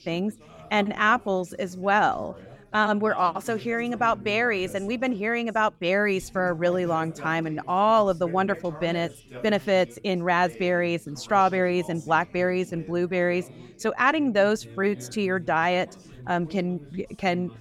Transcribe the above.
things and apples as well um, we're also hearing about berries and we've been hearing about berries for a really long time and all of the wonderful benefits, benefits in raspberries and strawberries and blackberries and blueberries so adding those fruits to your diet um, can,